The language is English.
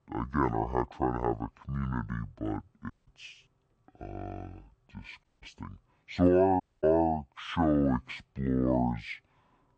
again are trying to have a community, but it's uh, disgusting. So our, our show explores